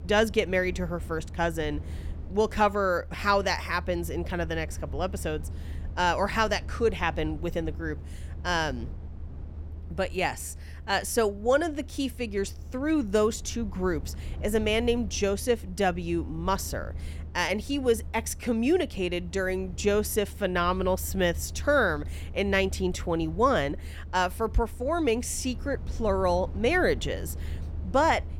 does get married to her first cousin. We'll cover how that happens in kind of the next couple episodes uh, or how that could happen within the group. Um, but yes, uh, so one of the key figures through those two groups is a man named Joseph W. Musser. And he was excommunicated during Joseph Phenomenal Smith's term in 1921 uh, for performing secret plural marriages. But